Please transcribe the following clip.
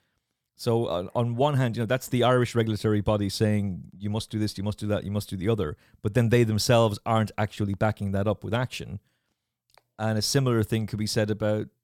So on one hand, you know, that's the Irish regulatory body saying you must do this, you must do that, you must do the other. But then they themselves aren't actually backing that up with action. And a similar thing could be said about